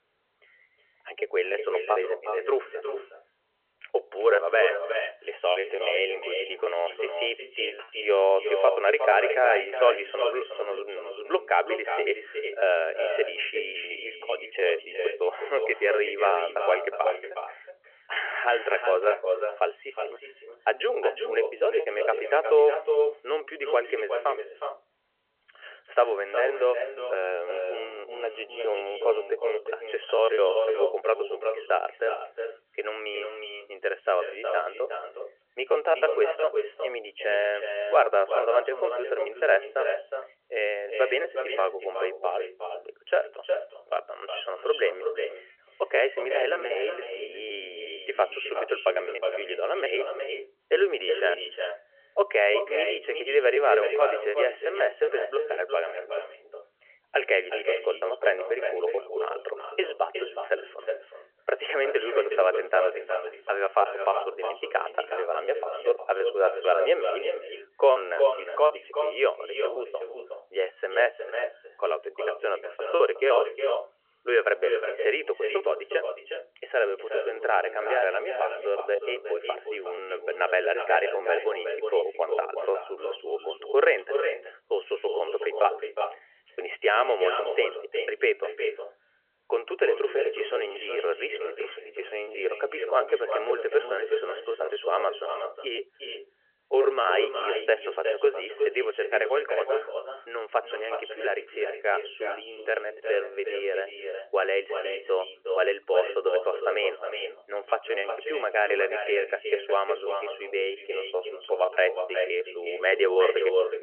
Anche quelle sono palesemente truffe. Oppure, vabbè, le solite mail in cui ti dicono sì sì ti, ti, ho, ti ho fatto una ricarica i soldi sono, blo- sono s- sbloccabili se eh, inserisci il codice di questo che ti arriva da qualche parte altra cosa falsissima aggiungo un episodio che mi è capitato non più di qualche mese fa stavo vendendo eh, un, una GG, un, coso te- un accessorio che avevo comprato su kickstarter che non mi interessava più di tanto mi contatta questo e mi dice guarda sono davanti al computer, mi interessa, eh, va bene se ti pago con Paypal? Dico certo, guarda non ci sono problemi. Ok, se mi dai la mail ti... ti faccio subito il pagamento. Io gli do la mail e lui mi dice ok, mi dice che ti deve arrivare un codice via sms per sbloccare il pagamento. Al che gli dico ascolta ma prendi per il culo qualcun altro e sbatto giù il telefono. Praticamente, lui cosa stava tentando di fare? Aveva fatto password dimenticata, aveva la, mia password, aveva, scusate, aveva la mia mail con il codice che io ho ricevuto via SMS con l'autenticazione a due fattori che ho. Lui avrebbe inserito questo codice e sarebbe potuto entrare, cambiare la mia password e poi farsi un, una bella ricarica, un bel bonifico o quant'altro sul suo conto corrente o sul suo conto PayPal. Quindi stiamo molto attenti. Ripeto. Con tutte le truffe che ci sono in giro, il rischio di truffe che ci sono in giro, capisco anche perché molte persone si sono spostate su Amazon. E ormai io stesso faccio così, se devo cercare qualcosa non faccio neanche più la ricerca sull'internet per vedere qual è il sito, qual è il posto dove costa meno. Non faccio neanche più magari la ricerca sia su Amazon che su Ebay, che non so, su Trova Prezzi, che su Media World, che